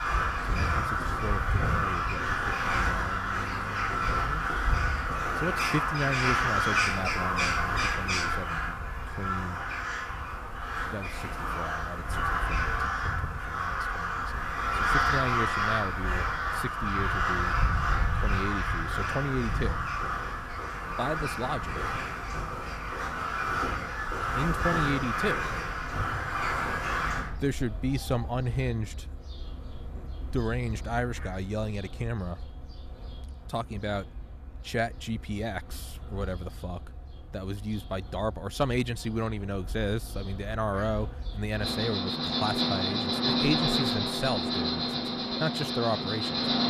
nineteen sixty four to today is what, fifty-nine years? So what's fifty nine years from now? So I did the math wrong earlier. Wouldn't it be twenty eighty seven? It'd be twenty that was 64 i added 64 to 2023 that's 2087 so 59 years from now would be well 60 years would be 2083 so 2082 by this logic in 2082 there should be some unhinged deranged irish guy yelling at a camera talking about chat gpx or whatever the fuck that was used by DARPA or some agency we don't even know exists. I mean, the NRO and the NSA were both classified agents. The agencies themselves didn't exist, not just their operations,